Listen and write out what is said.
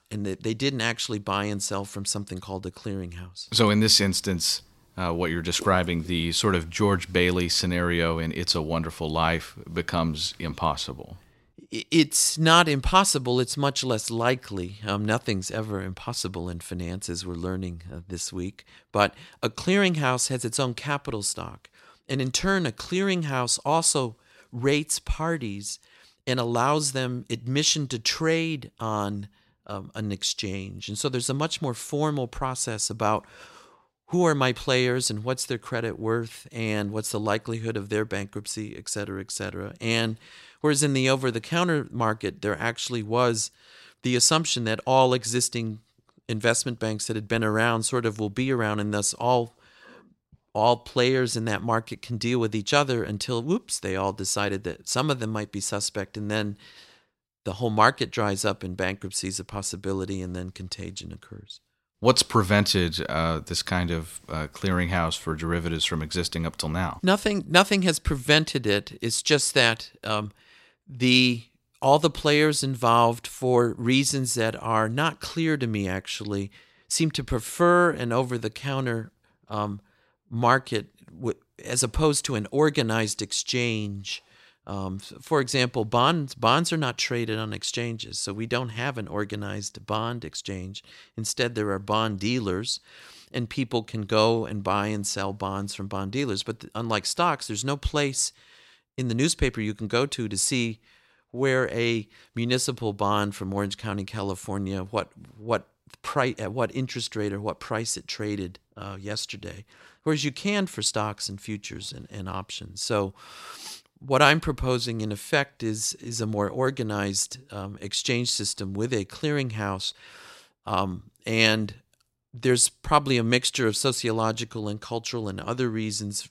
and they didn't actually buy and sell from something called a clearinghouse. So, in this instance, uh, what you're describing—the sort of George Bailey scenario in "It's a Wonderful Life"—becomes impossible. It's not impossible, it's much less likely. Um, Nothing's ever impossible in finance, as we're learning uh, this week. But a clearinghouse has its own capital stock. And in turn, a clearinghouse also rates parties and allows them admission to trade on um, an exchange. And so there's a much more formal process about. Who are my players and what's their credit worth and what's the likelihood of their bankruptcy, et cetera, et cetera. And whereas in the over the counter market there actually was the assumption that all existing investment banks that had been around sort of will be around and thus all all players in that market can deal with each other until whoops, they all decided that some of them might be suspect and then the whole market dries up and bankruptcy is a possibility and then contagion occurs. What's prevented uh, this kind of uh, clearinghouse for derivatives from existing up till now? Nothing. nothing has prevented it. It's just that um, the all the players involved, for reasons that are not clear to me actually, seem to prefer an over-the-counter um, market w- as opposed to an organized exchange. Um, for example, bonds bonds are not traded on exchanges, so we don't have an organized bond exchange. Instead, there are bond dealers, and people can go and buy and sell bonds from bond dealers. But th- unlike stocks, there's no place in the newspaper you can go to to see where a municipal bond from Orange County, California, what what price at what interest rate or what price it traded uh, yesterday. Whereas you can for stocks and futures and, and options. So. What I'm proposing, in effect, is is a more organized um, exchange system with a clearinghouse. Um, and there's probably a mixture of sociological and cultural and other reasons